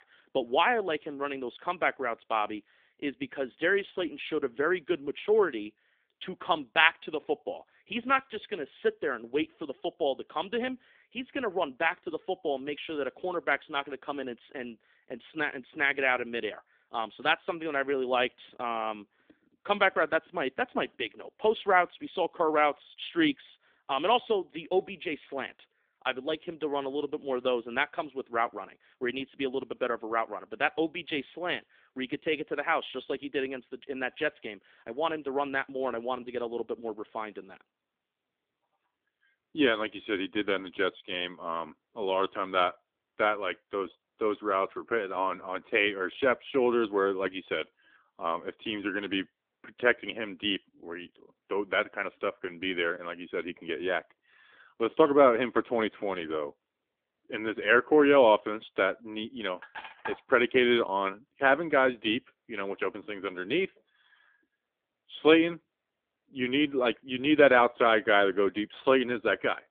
But why I like him running those comeback routes, Bobby, is because Darius Slayton showed a very good maturity to come back to the football. He's not just going to sit there and wait for the football to come to him. He's going to run back to the football and make sure that a cornerback's not going to come in and and and, sna- and snag it out in midair. Um, so that's something that I really liked. Um, Comeback route. That's my that's my big note. Post routes. We saw car routes, streaks, um, and also the OBJ slant. I would like him to run a little bit more of those, and that comes with route running, where he needs to be a little bit better of a route runner. But that OBJ slant, where he could take it to the house, just like he did against the in that Jets game. I want him to run that more, and I want him to get a little bit more refined in that. Yeah, and like you said, he did that in the Jets game. Um, a lot of time that that like those those routes were put on on Tate or Shep's shoulders, where like you said, um, if teams are going to be Protecting him deep, where he, that kind of stuff can be there, and like you said, he can get yak. Let's talk about him for twenty twenty though, in this Air Coryell offense that you know, it's predicated on having guys deep, you know, which opens things underneath. Slayton, you need like you need that outside guy to go deep. Slayton is that guy.